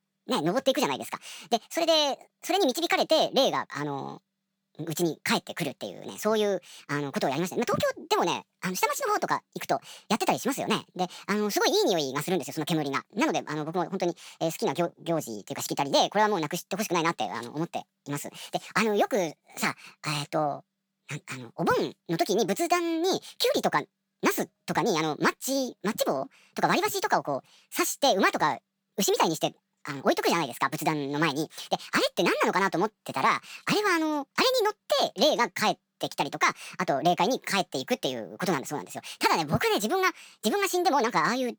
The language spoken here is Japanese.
ね、昇っていくじゃないですか。で、それで、それに導かれて、霊が、あのー、家に帰っっててくるいいう、ね、そういうねそことをやりました東京でもねあの、下町の方とか行くとやってたりしますよね。で、あの、すごいいい匂いがするんですよ、その煙が。なので、あの、僕も本当に、えー、好きな行,行事というか、しきたりで、これはもうなくしてほしくないなってあの思っています。で、あの、よくさ、えっとな、あの、お盆、の時に仏壇に、キュウリとか、ナスとかに、あの、マッチ、マッチ棒とか割り箸とかをこう、刺して、馬とか、牛みたいにして、あの、置いとくじゃないですか、仏壇の前に。で、あれって何なのかなと思ってたら、あれはあの、あれに乗って霊が帰ってきたりとか、あと霊界に帰っていくっていうことなんだそうなんですよ。ただね、僕はね、自分が、自分が死んでも、なんか、ああいう